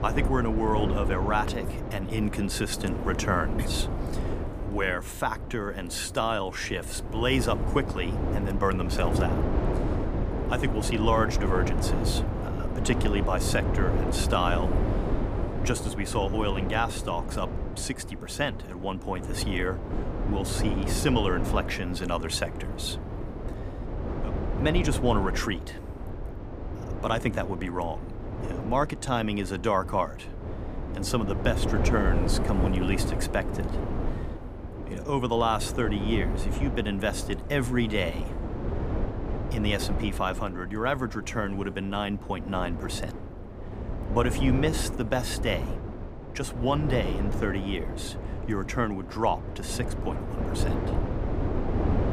I think we're in a world of erratic and inconsistent returns where factor and style shifts blaze up quickly and then burn themselves out. I think we'll see large divergences, uh, particularly by sector and style. Just as we saw oil and gas stocks up 60 percent at one point this year, we'll see similar inflections in other sectors. Uh, many just want to retreat, uh, but I think that would be wrong. You know, market timing is a dark art, and some of the best returns come when you least expect it. You know, over the last thirty years, if you have been invested every day in the S and P 500, your average return would have been 9.9 percent. But if you miss the best day, just one day in 30 years, your return would drop to 6.1 percent.